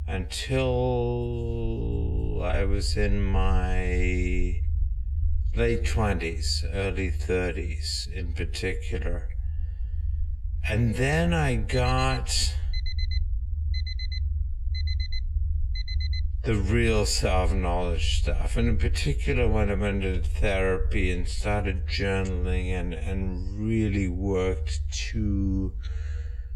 until I was in my late twenties, early thirties in particular. And then I got the real self-knowledge stuff. And in particular, when I went into therapy and started journaling and, and really worked to